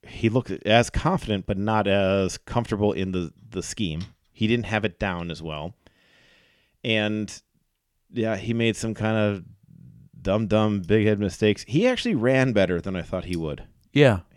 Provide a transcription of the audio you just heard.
he looked as confident but not as comfortable in the the scheme he didn't have it down as well and yeah he made some kind of Dumb, dumb, big head mistakes. He actually ran better than I thought he would. Yeah,